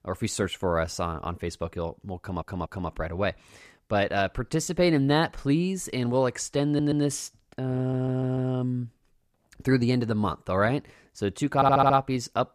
Or if you search for us on, on Facebook, it will we'll come up right away. But uh, participate in that, please, and we'll extend this um, through the end of the month, all right? So, two copies up